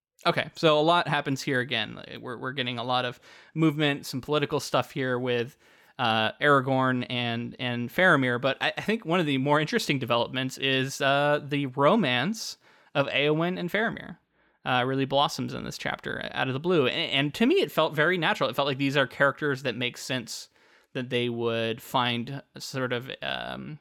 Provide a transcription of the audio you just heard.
Okay, so a lot happens here. Again, we're we're getting a lot of movement, some political stuff here with uh, Aragorn and and Faramir. But I, I think one of the more interesting developments is uh, the romance of Aowen and Faramir uh, really blossoms in this chapter, out of the blue. And, and to me, it felt very natural. It felt like these are characters that make sense that they would find sort of um,